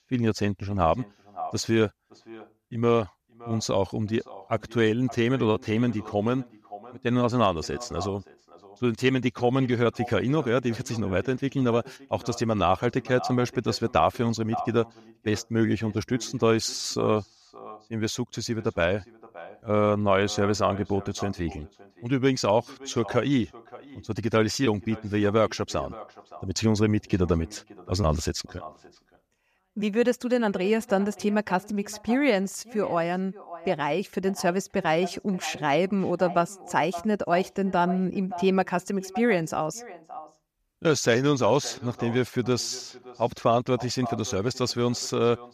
vielen Jahrzehnten schon haben, dass wir immer uns auch um die aktuellen Themen oder Themen, die kommen, mit denen auseinandersetzen. Also zu den Themen, die kommen, gehört die KI noch, ja, die wird sich noch weiterentwickeln, aber auch das Thema Nachhaltigkeit zum Beispiel, dass wir dafür unsere Mitglieder bestmöglich unterstützen. Da ist, äh, sind wir sukzessive dabei, äh, neue Serviceangebote zu entwickeln. Und übrigens auch zur KI und zur Digitalisierung bieten wir ja Workshops an, damit sich unsere Mitglieder damit auseinandersetzen können. Wie würdest du denn, Andreas, dann das Thema Custom Experience für euren... Bereich für den Servicebereich umschreiben oder was zeichnet euch denn dann im Thema Custom Experience aus? Ja, es zeichnet uns aus, nachdem wir für das Hauptverantwortlich sind für das Service, dass wir uns äh,